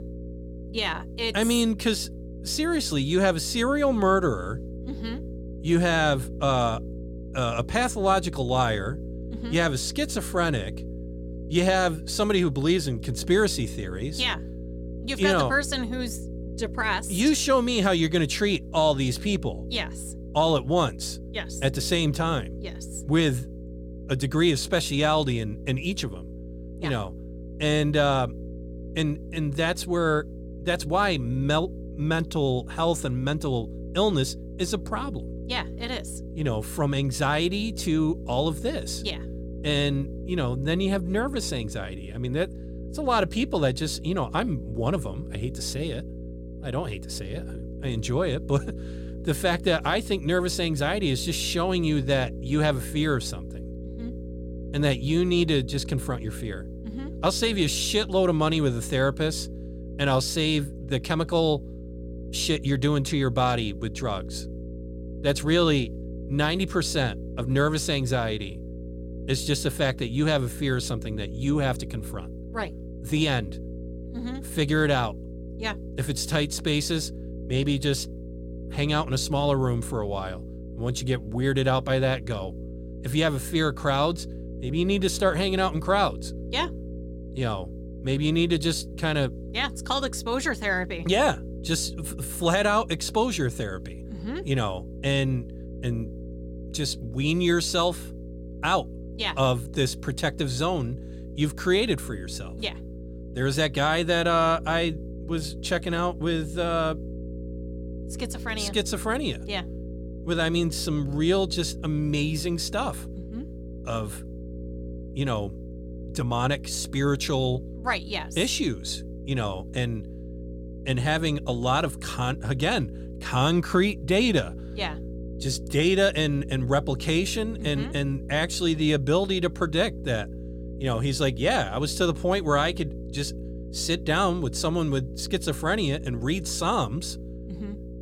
yeah. It's- I mean, because seriously, you have a serial murderer. Mm-hmm. You have uh, a pathological liar. Mm-hmm. You have a schizophrenic. You have somebody who believes in conspiracy theories. Yeah, you've got you know- the person who's. Depressed. You show me how you're going to treat all these people. Yes. All at once. Yes. At the same time. Yes. With a degree of speciality in in each of them, yeah. you know, and uh, and and that's where that's why mel- mental health and mental illness is a problem. Yeah, it is. You know, from anxiety to all of this. Yeah. And you know, then you have nervous anxiety. I mean, that it's a lot of people that just you know, I'm one of them. I hate to say it i don't hate to say it i enjoy it but the fact that i think nervous anxiety is just showing you that you have a fear of something mm-hmm. and that you need to just confront your fear mm-hmm. i'll save you a shitload of money with a therapist and i'll save the chemical shit you're doing to your body with drugs that's really 90% of nervous anxiety it's just the fact that you have a fear of something that you have to confront right the end mm-hmm. figure it out yeah. if it's tight spaces maybe just hang out in a smaller room for a while once you get weirded out by that go if you have a fear of crowds maybe you need to start hanging out in crowds yeah you know maybe you need to just kind of. yeah it's called exposure therapy yeah just f- flat out exposure therapy mm-hmm. you know and and just wean yourself out yeah. of this protective zone you've created for yourself yeah there's that guy that uh i was checking out with uh schizophrenia schizophrenia yeah with i mean some real just amazing stuff mm-hmm. of you know demonic spiritual right yes issues you know and and having a lot of con again concrete data yeah just data and and replication and mm-hmm. and actually the ability to predict that you know he's like yeah i was to the point where i could just sit down with someone with schizophrenia and read Psalms mm-hmm.